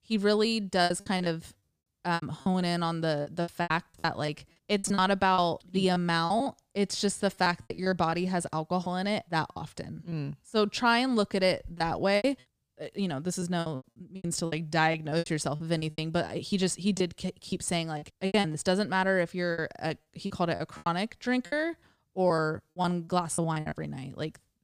He really does kind of um, hone in on the the fact that like it's not about the amount; it's just the fact that your body has alcohol in it that often. Mm. So try and look at it that way. You know, this is no means to like diagnose yourself of anything, but he just he did k- keep saying like again, this doesn't matter if you're a he called it a chronic drinker or one glass of wine every night. Like